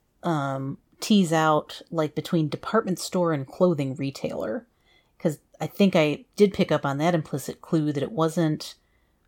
um tease out like between department store and clothing retailer because i think i did pick up on that implicit clue that it wasn't